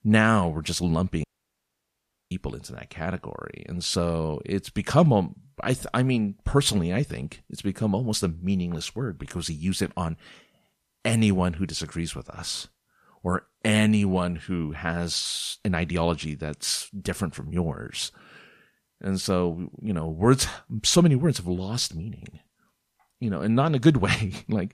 Now we're just lumping people into that category. And so it's become, I, th- I mean, personally, I think it's become almost a meaningless word because you use it on anyone who disagrees with us or anyone who has an ideology that's different from yours and so you know words so many words have lost meaning you know and not in a good way like